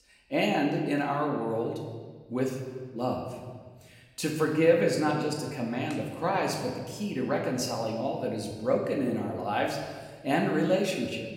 and in our world with love. To forgive is not just a command of Christ, but the key to reconciling all that is broken in our lives and